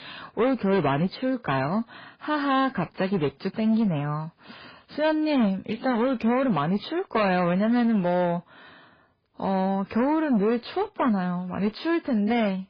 올 겨울 많이 추울까요? 하하 갑자기 맥주 땡기네요. 수연님 일단 올 겨울은 많이 추울 거예요. 왜냐면은 뭐어 겨울은 늘 추웠잖아요. 많이 추울 텐데